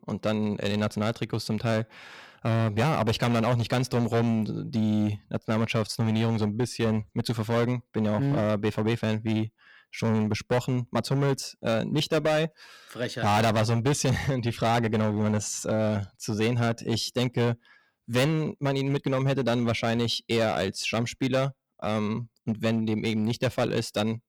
Und dann in den Nationaltrikots zum Teil. Äh, ja, aber ich kam dann auch nicht ganz drum rum, die Nationalmannschaftsnominierung so ein bisschen mitzuverfolgen, verfolgen. Bin ja auch mhm. äh, BVB-Fan wie. Schon besprochen. Mats Hummels äh, nicht dabei. Frecher. Ja, da war so ein bisschen die Frage, genau, wie man es äh, zu sehen hat. Ich denke, wenn man ihn mitgenommen hätte, dann wahrscheinlich eher als Stammspieler. Ähm, und wenn dem eben nicht der Fall ist, dann